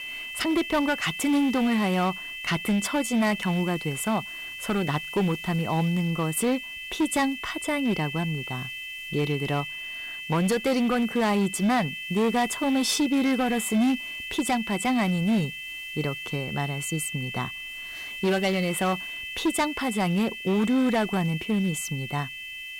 상대편과 같은 행동을 하여 같은 처지나 경우가 돼서 서로 낫고 못함이 없는 것을 피장파장이라고 합니다. 예를 들어 먼저 때린 건그 아이지만 내가 처음에 시비를 걸었으니 피장파장 아니니 이렇게 말할 수 있습니다. 이와 관련해서 피장파장의 오류라고 하는 표현이 있습니다.